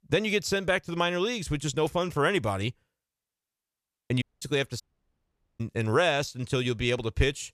then you get sent back to the minor leagues, which is no fun for anybody. And you basically have to and, and rest until you'll be able to pitch